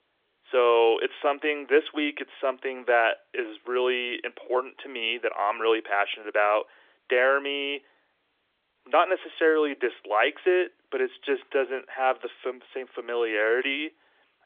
so it's something this week it's something that is really important to me that i'm really passionate about deremy not necessarily dislikes it but it just doesn't have the f- same familiarity